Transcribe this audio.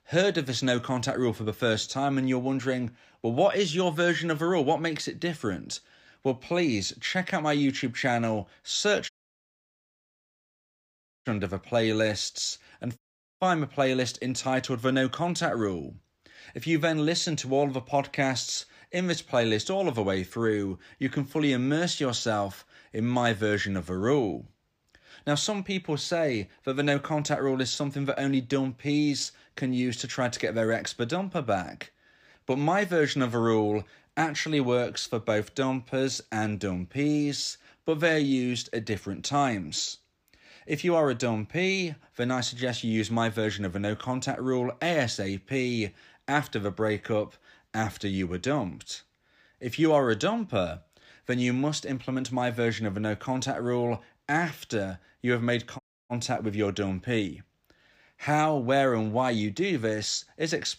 heard of this no contact rule for the first time and you're wondering, well, what is your version of the rule? What makes it different? Well, please check out my YouTube channel, search under the playlists and find the playlist entitled The No Contact Rule. If you then listen to all of the podcasts in this playlist all of the way through, you can fully immerse yourself in my version of the rule. Now some people say that the no contact rule is something that only dumpees can use to try to get their ex dumper back but my version of the rule actually works for both dumpers and dumpees but they're used at different times. If you are a dumpee then I suggest you use my version of a no contact rule ASAP after the breakup after you were dumped. If you are a dumper then you must implement my version of a no contact rule After you have made contact with your dumpee, how, where, and why you do this is